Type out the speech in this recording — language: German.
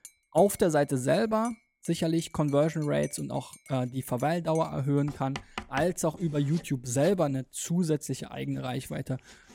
auf der Seite selber sicherlich Conversion Rates und auch die Verweildauer erhöhen kann, als auch über YouTube selber eine zusätzliche eigene Reichweite